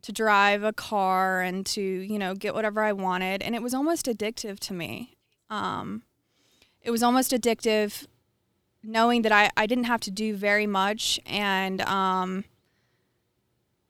to drive a car and to you know get whatever i wanted and it was almost addictive to me um it was almost addictive knowing that i i didn't have to do very much and um